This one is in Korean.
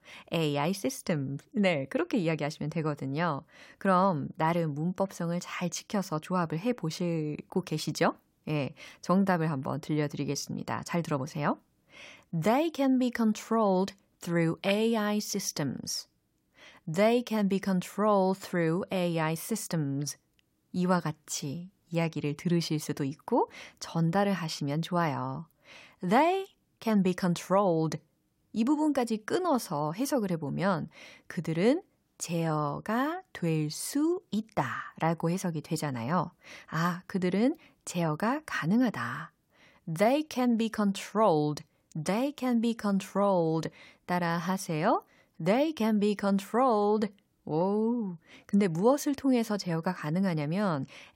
AI 시스템 네 그렇게 이야기하시면 되거든요. 그럼 나름 문법성을 잘 지켜서 조합을 해 보실고 계시죠? 예, 네, 정답을 한번 들려드리겠습니다. 잘 들어보세요. They can be controlled through AI systems. They can be controlled through AI systems. 이와 같이 이야기를 들으실 수도 있고 전달을 하시면 좋아요. They can be controlled. 이 부분까지 끊어서 해석을 해 보면 그들은 제어가 될수 있다라고 해석이 되잖아요. 아, 그들은 제어가 가능하다. They can be controlled. They can be controlled 따라하세요. They can be controlled. 오. 근데 무엇을 통해서 제어가 가능하냐면